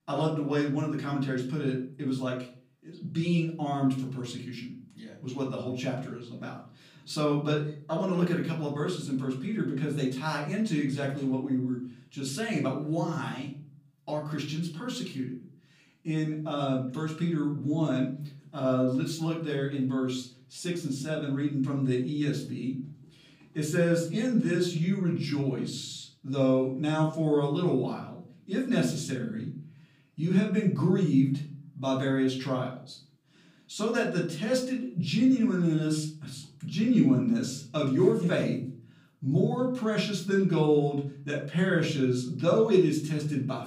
I love the way one of the commentaries put it. It was like being armed for persecution. Yeah, was what the whole chapter is about. So, but I want to look at a couple of verses in First Peter because they tie into exactly what we were just saying about why. Are Christians persecuted? In First uh, Peter one, uh, let's look there in verse six and seven. Reading from the ESV, it says, "In this you rejoice, though now for a little while, if necessary, you have been grieved by various trials, so that the tested genuineness genuineness of your faith." more precious than gold that perishes though it is tested by